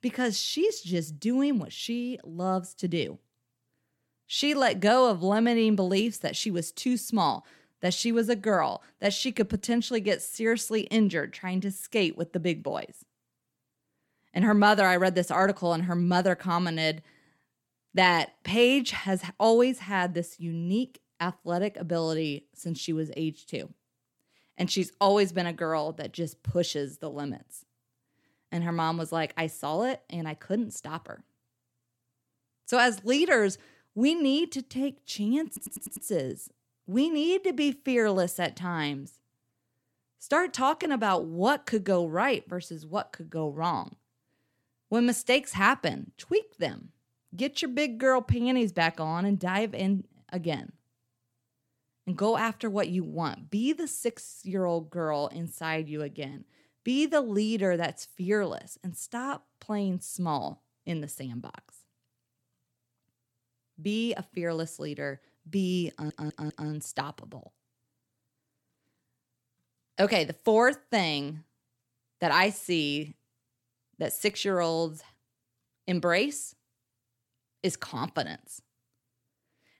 because she's just doing what she loves to do. She let go of limiting beliefs that she was too small, that she was a girl, that she could potentially get seriously injured trying to skate with the big boys. And her mother, I read this article and her mother commented, that Paige has always had this unique athletic ability since she was age two. And she's always been a girl that just pushes the limits. And her mom was like, I saw it and I couldn't stop her. So, as leaders, we need to take chances. We need to be fearless at times. Start talking about what could go right versus what could go wrong. When mistakes happen, tweak them. Get your big girl panties back on and dive in again and go after what you want. Be the six year old girl inside you again. Be the leader that's fearless and stop playing small in the sandbox. Be a fearless leader, be unstoppable. Okay, the fourth thing that I see that six year olds embrace is confidence